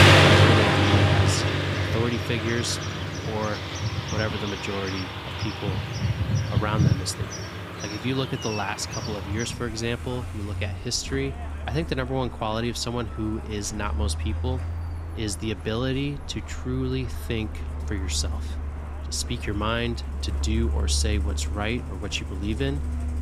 by whoever they view as authority figures or whatever the majority of people around them is thinking. Like, if you look at the last couple of years, for example, you look at history, I think the number one quality of someone who is not most people is the ability to truly think for yourself, to speak your mind, to do or say what's right or what you believe in,